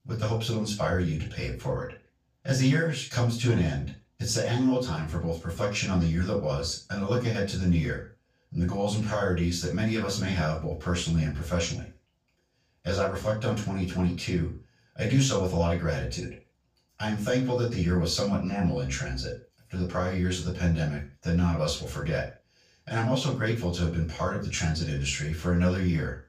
with the hopes it'll inspire you to pay it forward. As the year comes to an end, it's the annual time for both reflection on the year that was and a look ahead to the new year, and the goals and priorities that many of us may have both personally and professionally. As I reflect on twenty twenty two, I do so with a lot of gratitude. I am thankful that the year was somewhat normal in transit, after the prior years of the pandemic that none of us will forget. And I'm also grateful to have been part of the transit industry for another year,